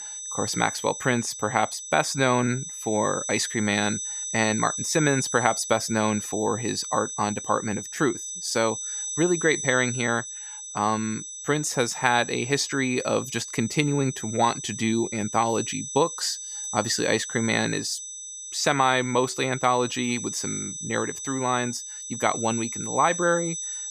of course maxwell prince perhaps best known for ice cream man and martin simmons perhaps best known for his art on department of truth so really great pairing here um, prince has had a history of just continuing to want to do anthology books obviously ice cream man is semi mostly anthology with some narrative through lines you've got one week in the library